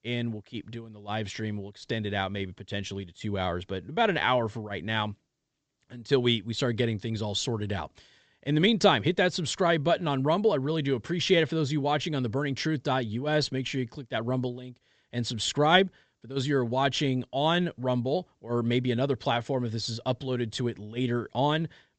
in we'll keep doing the live stream we'll extend it out maybe potentially to two hours but about an hour for right now until we, we start getting things all sorted out in the meantime hit that subscribe button on rumble i really do appreciate it for those of you watching on the burning make sure you click that rumble link and subscribe for those of you who are watching on rumble or maybe another platform if this is uploaded to it later on